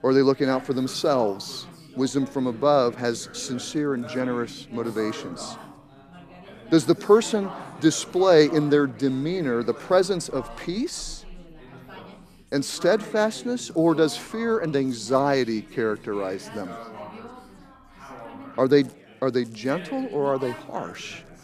Or are they looking out for themselves? Wisdom from above has sincere and generous motivations. Does the person display in their demeanor the presence of peace and steadfastness, or does fear and anxiety characterize them? Are they, are they gentle or are they harsh?